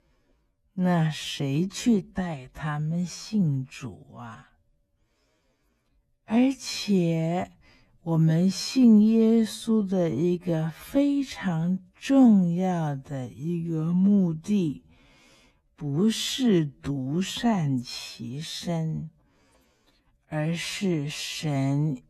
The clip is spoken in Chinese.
，那谁去带他们信主啊？而且，我们信耶稣的一个非常重要的一个目的，不是独善其身，而是神